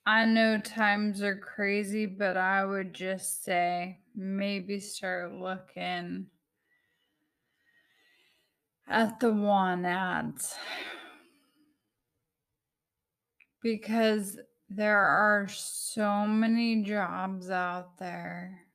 I know times are crazy, but I would just say maybe start looking. At the one ads, because there are so many jobs out there